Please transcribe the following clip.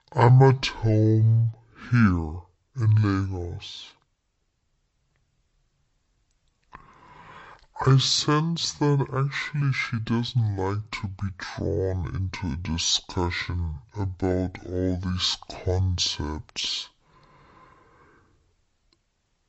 I'm at home here in Lagos. I sense that actually she doesn't like to be drawn into a discussion about all these concepts.